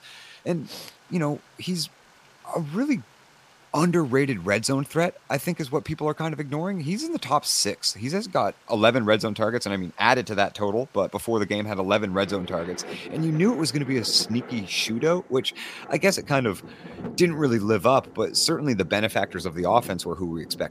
And, you know, he's a really underrated red zone threat, I think, is what people are kind of ignoring. He's in the top six. He's got 11 red zone targets. And I mean, added to that total, but before the game had 11 red zone targets. And you knew it was going to be a sneaky shootout, which I guess it kind of didn't really live up but certainly the benefactors of the offense were who we